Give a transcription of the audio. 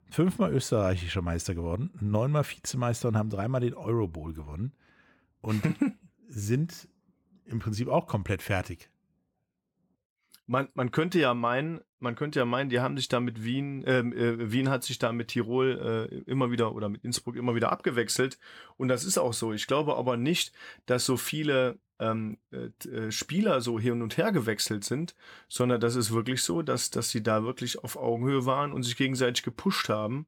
Fünfmal österreichischer Meister geworden, neunmal Vizemeister und haben dreimal den Euro-Bowl gewonnen und sind im Prinzip auch komplett fertig. Man, man könnte ja meinen... Man könnte ja meinen, die haben sich da mit Wien, äh, Wien hat sich da mit Tirol äh, immer wieder oder mit Innsbruck immer wieder abgewechselt. Und das ist auch so. Ich glaube aber nicht, dass so viele ähm, äh, Spieler so hin und her gewechselt sind, sondern das ist wirklich so, dass, dass sie da wirklich auf Augenhöhe waren und sich gegenseitig gepusht haben.